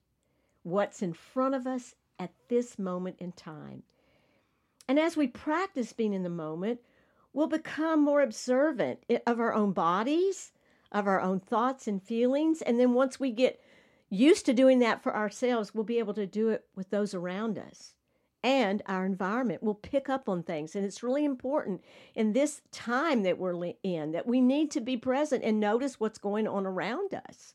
what's in front of us at this moment in time. And as we practice being in the moment, we'll become more observant of our own bodies, of our own thoughts and feelings, and then once we get used to doing that for ourselves, we'll be able to do it with those around us and our environment will pick up on things and it's really important in this time that we're in that we need to be present and notice what's going on around us.